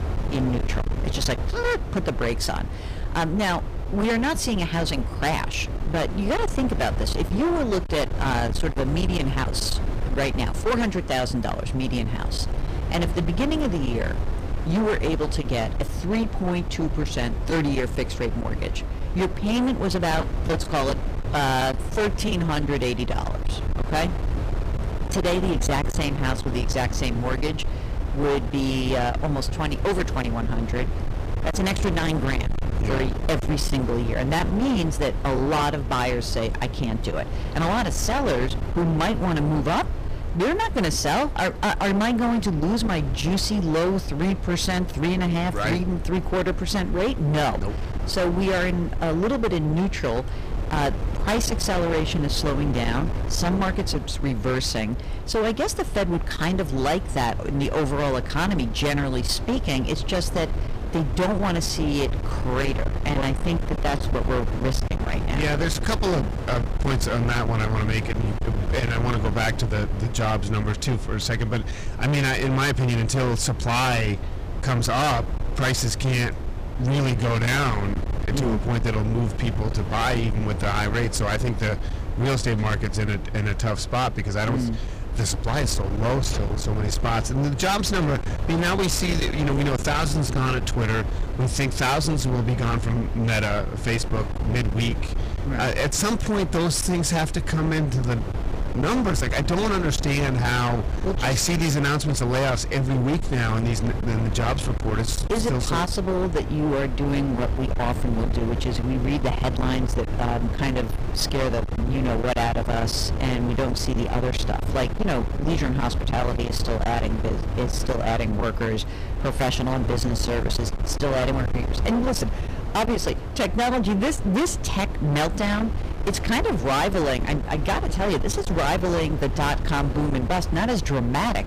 in neutral. It's just like put the brakes on. Um, Now, we are not seeing a housing crash, but you got to think about this. If you were looked at uh, sort of a median house right now, four hundred thousand dollars median house, and at the beginning of the year, you were able to get a three point two percent thirty-year fixed-rate mortgage. Your payment was about let's call it uh, thirteen hundred eighty dollars. Okay, today the exact same house with the exact same mortgage would be uh, almost twenty over twenty-one hundred that's an extra nine grand for yeah. a, every single year and that means that a lot of buyers say i can't do it and a lot of sellers who might want to move up they're not going to sell are, are am i going to lose my juicy low 3%, three percent three a half right. three and three quarter percent rate no nope. so we are in a little bit in neutral uh, price acceleration is slowing down some markets are reversing so i guess the fed would kind of like that in the overall economy generally speaking it's just that they don't want to see it crater. And well, I think that that's what we're risking right now. Yeah, there's a couple of uh, points on that one I want to make. And you, and I want to go back to the the jobs numbers too for a second. But I mean, I, in my opinion, until supply comes up, prices can't really go down mm-hmm. to a point that'll move people to buy, even with the high rates. So I think the. Real estate markets in a in a tough spot because i don't mm. the supply is so low still in so many spots and the jobs number I mean now we see that you know we know thousands gone at Twitter we think thousands will be gone from meta facebook midweek right. uh, at some point those things have to come into the Numbers like I don't understand how well, just, I see these announcements of layoffs every week now, and these then the jobs report is. Is still it possible so- that you are doing what we often will do, which is we read the headlines that um, kind of scare the you know what out of us, and we don't see the other stuff like you know leisure and hospitality is still adding biz- is still adding workers, professional and business services still adding workers, and listen. Obviously, technology this this tech meltdown, it's kind of rivaling. I, I got to tell you, this is rivaling the dot com boom and bust, not as dramatic